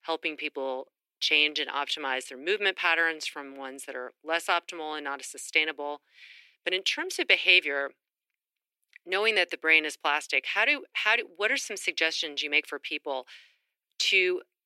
helping people change and optimize their movement patterns from ones that are less optimal and not as sustainable. But in terms of behavior, Knowing that the brain is plastic, how do how do what are some suggestions you make for people to